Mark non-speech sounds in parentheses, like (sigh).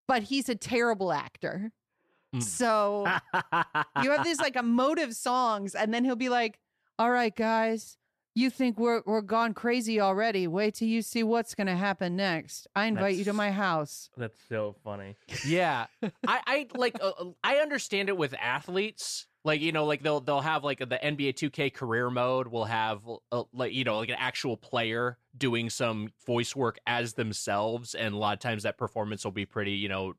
but he's a terrible actor mm. so (laughs) you have these like emotive songs and then he'll be like all right, guys. You think we're we're gone crazy already? Wait till you see what's going to happen next. I invite that's, you to my house. That's so funny. Yeah, (laughs) I I like uh, I understand it with athletes. Like you know, like they'll they'll have like the NBA Two K Career Mode. We'll have a, like you know, like an actual player doing some voice work as themselves. And a lot of times, that performance will be pretty, you know,